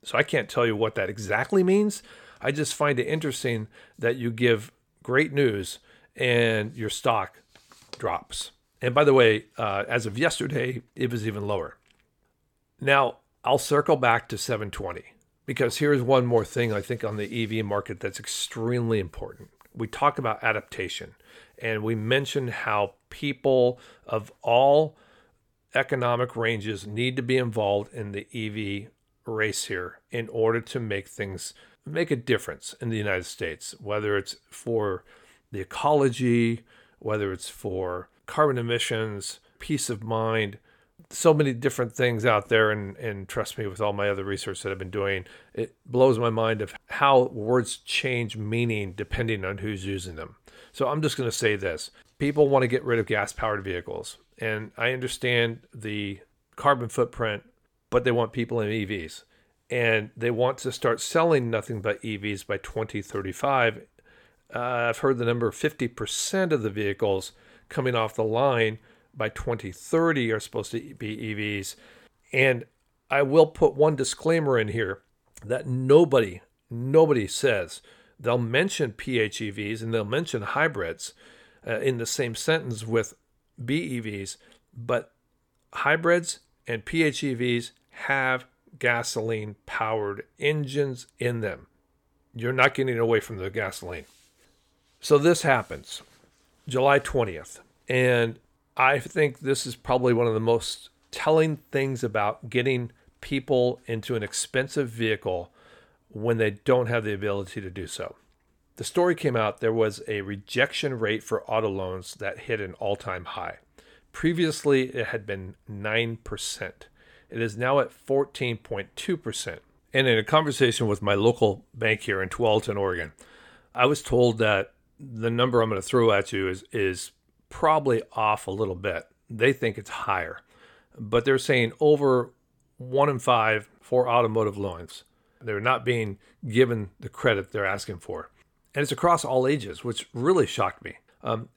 So I can't tell you what that exactly means. I just find it interesting that you give great news and your stock drops. And by the way, uh, as of yesterday, it was even lower. Now I'll circle back to 720. Because here's one more thing I think on the EV market that's extremely important. We talk about adaptation and we mention how people of all economic ranges need to be involved in the EV race here in order to make things make a difference in the United States, whether it's for the ecology, whether it's for carbon emissions, peace of mind. So many different things out there, and, and trust me, with all my other research that I've been doing, it blows my mind of how words change meaning depending on who's using them. So, I'm just going to say this people want to get rid of gas powered vehicles, and I understand the carbon footprint, but they want people in EVs and they want to start selling nothing but EVs by 2035. Uh, I've heard the number 50% of the vehicles coming off the line by 2030 are supposed to be EVs. And I will put one disclaimer in here that nobody nobody says. They'll mention PHEVs and they'll mention hybrids uh, in the same sentence with BEVs, but hybrids and PHEVs have gasoline powered engines in them. You're not getting away from the gasoline. So this happens. July 20th and i think this is probably one of the most telling things about getting people into an expensive vehicle when they don't have the ability to do so the story came out there was a rejection rate for auto loans that hit an all-time high previously it had been 9% it is now at 14.2% and in a conversation with my local bank here in twalton oregon i was told that the number i'm going to throw at you is, is Probably off a little bit. They think it's higher, but they're saying over one in five for automotive loans. They're not being given the credit they're asking for. And it's across all ages, which really shocked me. Um,